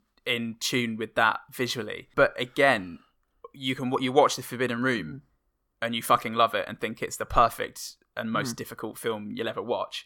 in tune with that visually but again you can you watch the forbidden room mm. and you fucking love it and think it's the perfect and most mm. difficult film you'll ever watch